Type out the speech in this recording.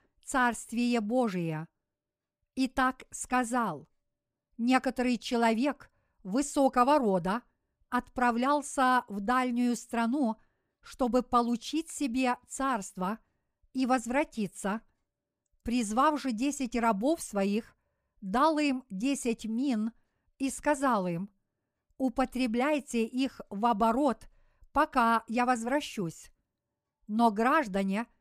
Царствие Божие. И так сказал, некоторый человек высокого рода отправлялся в дальнюю страну, чтобы получить себе царство и возвратиться, призвав же десять рабов своих, дал им десять мин и сказал им, «Употребляйте их в оборот, пока я возвращусь». Но граждане –